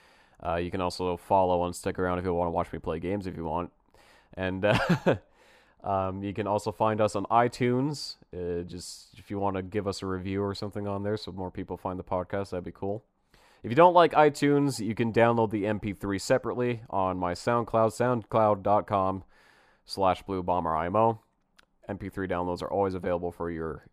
You can also follow and stick around if you want to watch me play games if you want. And uh, um, you can also find us on iTunes. Uh, just if you want to give us a review or something on there so more people find the podcast, that'd be cool. If you don't like iTunes, you can download the MP3 separately on my SoundCloud, soundcloud.com. Slash Blue Bomber IMO, MP3 downloads are always available for your